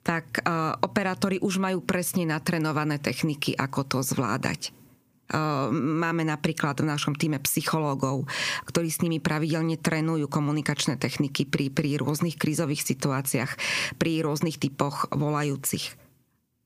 tak uh, operátori už majú presne natrenované techniky, ako to zvládať. Uh, máme napríklad v našom týme psychológov, ktorí s nimi pravidelne trénujú komunikačné techniky pri, pri rôznych krízových situáciách, pri rôznych typoch volajúcich.